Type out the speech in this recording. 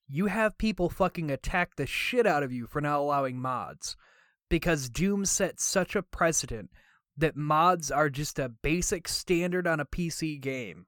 you have people fucking attack the shit out of you for not allowing mods because doom set such a precedent that mods are just a basic standard on a pc game